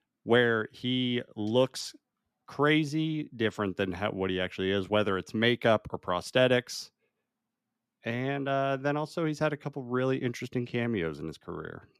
where he looks crazy different than what he actually is, whether it's makeup or prosthetics. And uh, then also, he's had a couple really interesting cameos in his career.